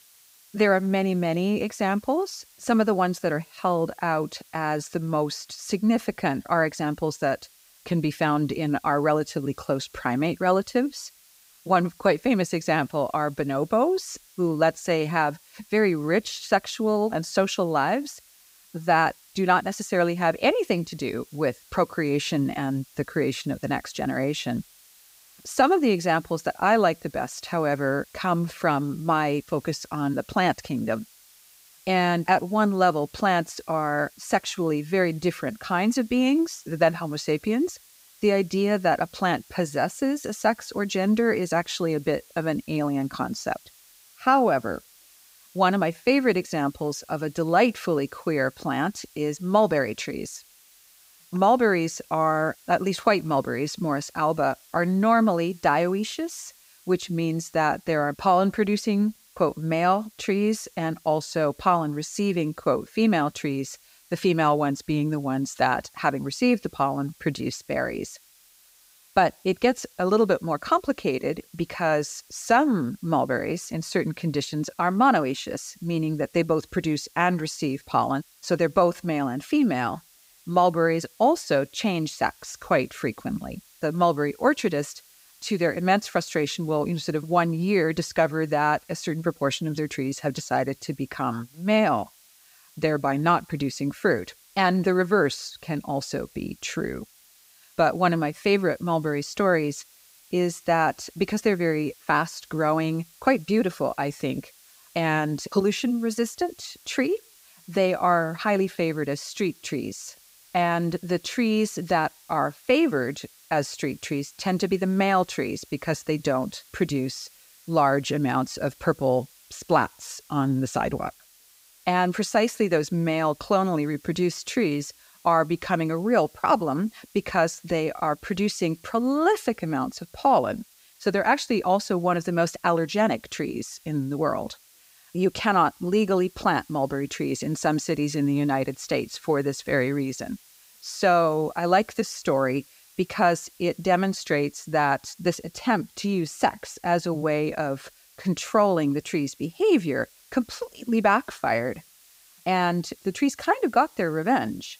There are many, many examples. Some of the ones that are held out as the most significant are examples that can be found in our relatively close primate relatives. One quite famous example are bonobos, who, let's say, have very rich sexual and social lives that do not necessarily have anything to do with procreation and the creation of the next generation. Some of the examples that I like the best, however, come from my focus on the plant kingdom. And at one level, plants are sexually very different kinds of beings than Homo sapiens. The idea that a plant possesses a sex or gender is actually a bit of an alien concept. However, one of my favorite examples of a delightfully queer plant is mulberry trees. Mulberries are, at least white mulberries, Morris alba, are normally dioecious, which means that there are pollen producing, quote, male trees and also pollen receiving, quote, female trees, the female ones being the ones that, having received the pollen, produce berries. But it gets a little bit more complicated because some mulberries, in certain conditions, are monoecious, meaning that they both produce and receive pollen. So they're both male and female. Mulberries also change sex quite frequently. The mulberry orchardist, to their immense frustration, will instead of one year discover that a certain proportion of their trees have decided to become male, thereby not producing fruit. And the reverse can also be true. But one of my favorite mulberry stories is that because they're very fast growing, quite beautiful, I think, and pollution resistant tree, they are highly favored as street trees. And the trees that are favored as street trees tend to be the male trees because they don't produce large amounts of purple splats on the sidewalk. And precisely those male clonally reproduced trees are becoming a real problem because they are producing prolific amounts of pollen. So they're actually also one of the most allergenic trees in the world. You cannot legally plant mulberry trees in some cities in the United States for this very reason. So, I like this story because it demonstrates that this attempt to use sex as a way of controlling the tree's behavior completely backfired. And the trees kind of got their revenge.